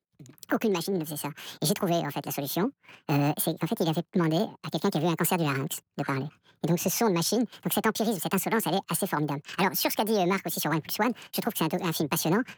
aucune machine ne faisait ça. Et j'ai trouvé, en fait, la solution. Euh, c'est qu'en fait, il avait demandé à quelqu'un qui avait eu un cancer du larynx de parler. Et donc ce son de machine, donc cet empirisme, cette insolence, elle est assez formidable. Alors sur ce qu'a dit Marc aussi sur One Pulse One, je trouve que c'est un, to- un film passionnant,